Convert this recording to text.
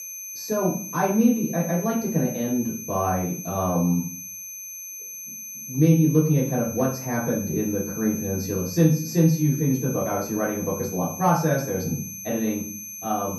So I'd maybe I'd like to kind of end by. Um... Maybe looking at kind of what's happened in the Korean Peninsula since since you finished the book. Obviously, writing a book is a long process. There's an editing. Um,